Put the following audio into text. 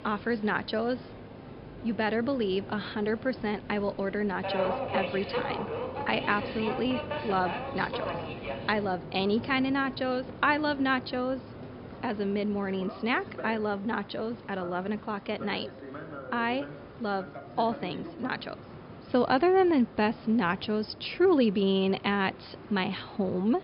offers nachos, you better believe 100% I will order nachos every time. I absolutely love nachos. I love any kind of nachos. I love nachos as a mid morning snack. I love nachos at 11 o'clock at night. I love all things nachos. So, other than the best nachos truly being at my home,